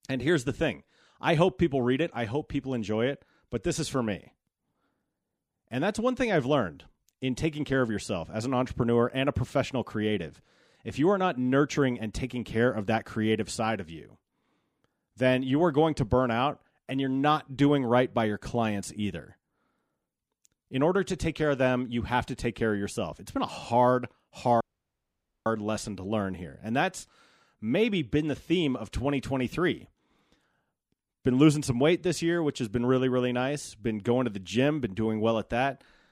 And here's the thing I hope people read it, I hope people enjoy it, but this is for me. And that's one thing I've learned in taking care of yourself as an entrepreneur and a professional creative. If you are not nurturing and taking care of that creative side of you, then you are going to burn out and you're not doing right by your clients either in order to take care of them you have to take care of yourself it's been a hard hard lesson to learn here and that's maybe been the theme of 2023 been losing some weight this year which has been really really nice been going to the gym been doing well at that